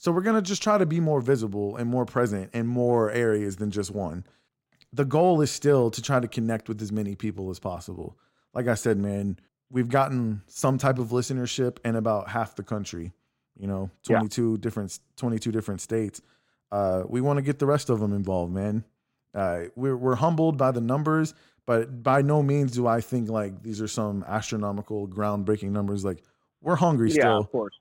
so we're going to just try to be more visible and more present in more areas than just one the goal is still to try to connect with as many people as possible like i said man we've gotten some type of listenership in about half the country you know 22 yeah. different 22 different states uh, we want to get the rest of them involved man uh, we're, we're humbled by the numbers but by no means do i think like these are some astronomical groundbreaking numbers like we're hungry still yeah, of